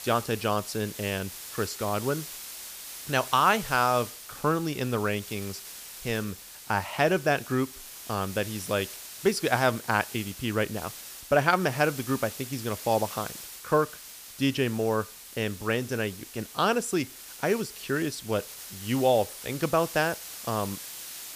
Deontay Johnson and Chris Godwin. Now I have currently in the rankings him. Ahead of that group, um, that he's like basically, I have him at ADP right now, but I have him ahead of the group. I think he's going to fall behind Kirk, DJ Moore, and Brandon Ayuk. And honestly, I was curious what you all think about that. Um,